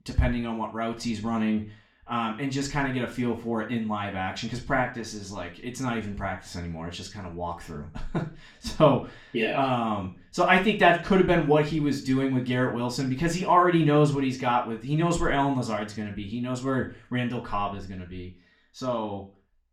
depending on what routes he's running. Um, and just kind of get a feel for it in live action because practice is like it's not even practice anymore it's just kind of walkthrough. so yeah um, so i think that could have been what he was doing with garrett wilson because he already knows what he's got with he knows where alan lazard's going to be he knows where randall cobb is going to be so